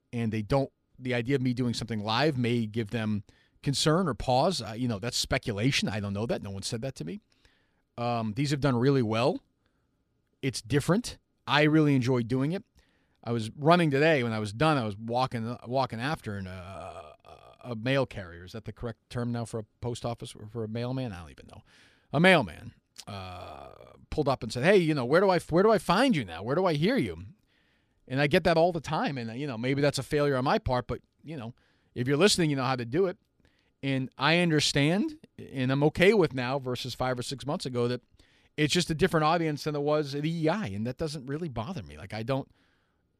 and they don't the idea of me doing something live may give them concern or pause uh, you know that's speculation i don't know that no one said that to me um, these have done really well. It's different. I really enjoy doing it. I was running today. When I was done, I was walking, walking after a uh, a mail carrier. Is that the correct term now for a post office or for a mailman? I don't even know. A mailman uh, pulled up and said, "Hey, you know, where do I where do I find you now? Where do I hear you?" And I get that all the time. And you know, maybe that's a failure on my part. But you know, if you're listening, you know how to do it. And I understand, and I'm okay with now versus five or six months ago that it's just a different audience than it was at Ei, and that doesn't really bother me. Like I don't